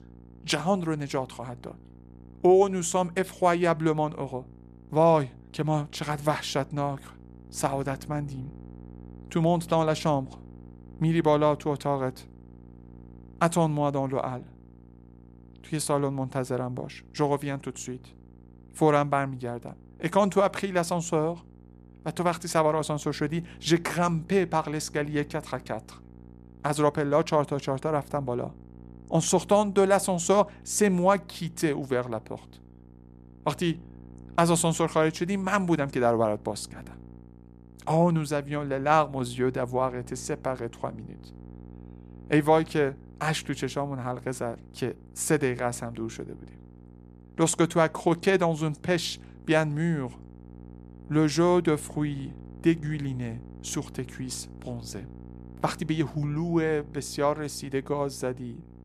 جهان رو نجات خواهد داد او نو سام افخوایبلمان اقا وای که ما چقدر وحشتناک سعادتمندیم تو مونت دان لشامق میری بالا تو اتاقت اتان مو ادان لوال توی سالن منتظرم باش جوغوین تو تسویت فورم برمیگردم اکان تو اپخی لسانسور و تو وقتی سوار آسانسور شدی جه گرمپه پقلسگلی یک کتر کتر از راپلا چارتا چارتا رفتم بالا En sortant de l'ascenseur, c'est moi qui t'ai ouvert la porte. Oh, nous avions les larmes aux yeux d'avoir été séparés trois minutes. Et voilà que, que Lorsque tu as croqué dans une pêche bien mûre, le jeu de fruits déguiliné sur tes cuisses bronzées.